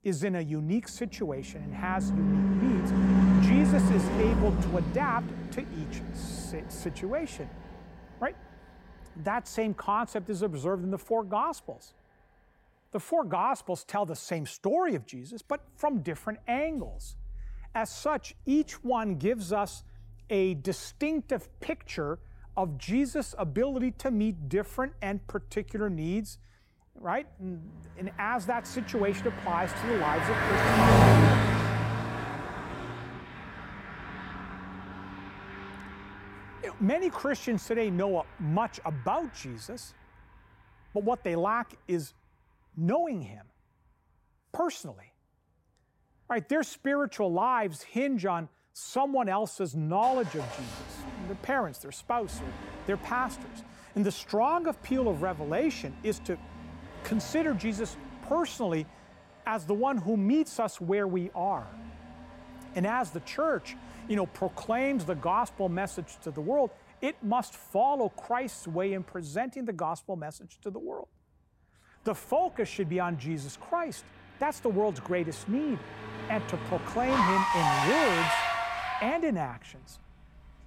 is in a unique situation and has unique needs, jesus is able to adapt to each situation right that same concept is observed in the four gospels the four gospels tell the same story of jesus but from different angles as such each one gives us a distinctive picture of jesus' ability to meet different and particular needs right and as that situation applies to the lives of christians in many ways Many Christians today know much about Jesus, but what they lack is knowing him personally. All right, their spiritual lives hinge on someone else's knowledge of Jesus, their parents, their spouse, or their pastors. And the strong appeal of revelation is to consider Jesus personally as the one who meets us where we are and as the church, you know, proclaims the gospel message to the world, it must follow Christ's way in presenting the gospel message to the world. The focus should be on Jesus Christ. That's the world's greatest need and to proclaim him in words and in actions.